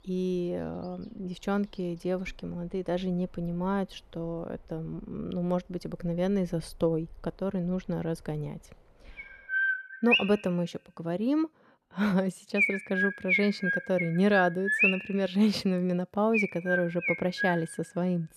и девчонки девушки молодые даже не понимают что это ну, может быть обыкновенный застой который нужно разгонять но об этом мы еще поговорим сейчас расскажу про женщин которые не радуются например женщины в менопаузе которые уже попрощались со своим